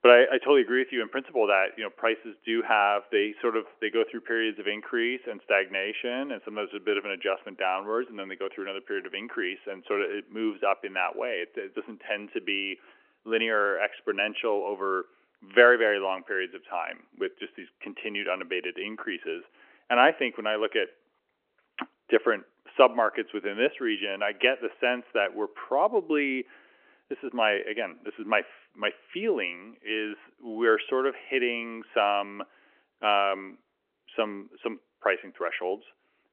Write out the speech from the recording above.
But I, I totally agree with you in principle that you know prices do have they sort of they go through periods of increase and stagnation and sometimes a bit of an adjustment downwards and then they go through another period of increase and sort of it moves up in that way. It, it doesn't tend to be linear or exponential over very, very long periods of time with just these continued unabated increases. And I think when I look at different submarkets within this region, I get the sense that we're probably this is my again, this is my my feeling is we're sort of hitting some um, some some pricing thresholds.